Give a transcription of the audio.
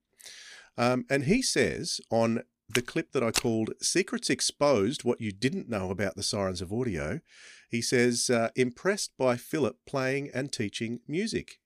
um, and he says on the clip that I called Secrets Exposed What You Didn't Know About The Sirens of Audio. He says, uh, impressed by Philip playing and teaching music.